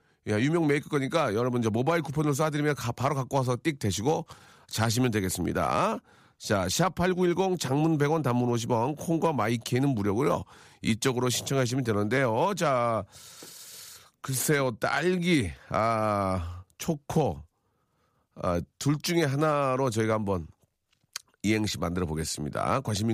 야, 유명 메이커 거니까 여러분, 이제 모바일 쿠폰을 쏴드리면 가, 바로 갖고 와서 띡 대시고 자시면 되겠습니다. 자, 샵8910 장문 100원 단문 50원, 콩과 마이키는 무료고요. 이쪽으로 신청하시면 되는데요. 자, 글쎄요, 딸기, 아, 초코, 아, 둘 중에 하나로 저희가 한번 이행시 만들어 보겠습니다. 관심